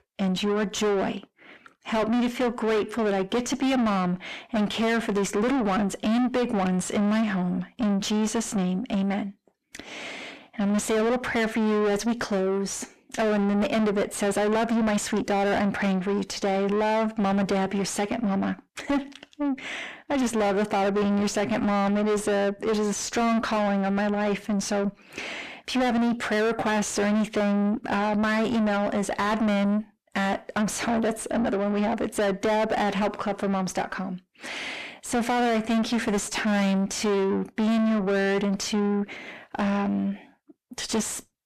and your joy. Help me to feel grateful that I get to be a mom and care for these little ones and big ones in my home. In Jesus' name, amen i'm going to say a little prayer for you as we close oh and then the end of it says i love you my sweet daughter i'm praying for you today love mama deb your second mama i just love the thought of being your second mom it is a it is a strong calling on my life and so if you have any prayer requests or anything uh, my email is admin at i'm sorry that's another one we have it's uh, deb at helpclubformoms.com so father i thank you for this time to be in your word and to um, to just